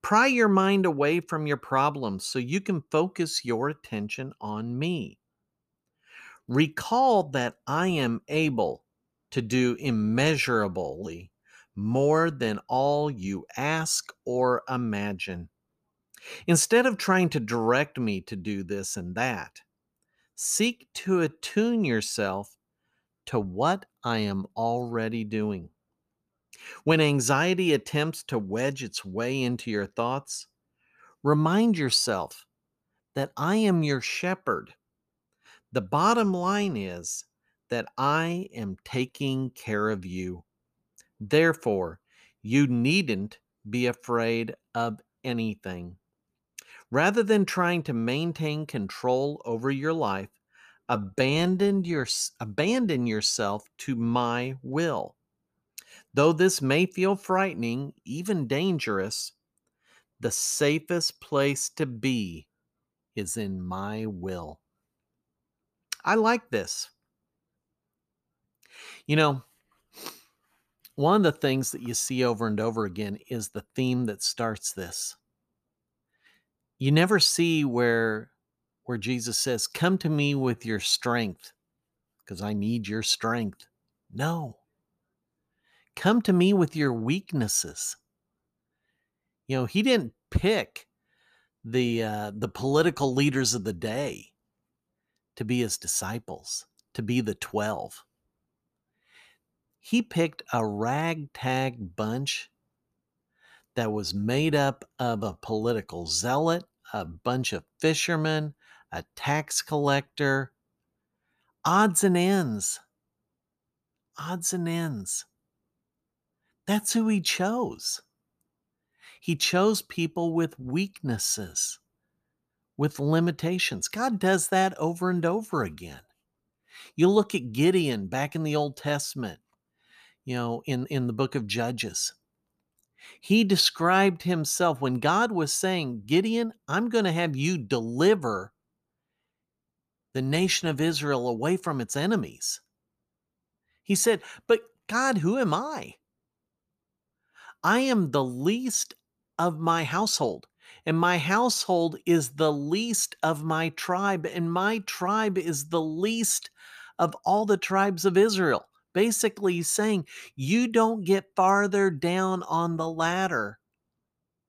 Pry your mind away from your problems so you can focus your attention on me. Recall that I am able to do immeasurably more than all you ask or imagine. Instead of trying to direct me to do this and that, seek to attune yourself to what I am already doing. When anxiety attempts to wedge its way into your thoughts, remind yourself that I am your shepherd. The bottom line is that I am taking care of you. Therefore, you needn't be afraid of anything. Rather than trying to maintain control over your life, abandon, your, abandon yourself to my will. Though this may feel frightening, even dangerous, the safest place to be is in my will. I like this. You know, one of the things that you see over and over again is the theme that starts this. You never see where, where Jesus says, Come to me with your strength, because I need your strength. No. Come to me with your weaknesses. You know, he didn't pick the, uh, the political leaders of the day to be his disciples, to be the 12. He picked a ragtag bunch that was made up of a political zealot a bunch of fishermen a tax collector odds and ends odds and ends that's who he chose he chose people with weaknesses with limitations god does that over and over again you look at gideon back in the old testament you know in in the book of judges he described himself when God was saying, Gideon, I'm going to have you deliver the nation of Israel away from its enemies. He said, But God, who am I? I am the least of my household, and my household is the least of my tribe, and my tribe is the least of all the tribes of Israel basically saying you don't get farther down on the ladder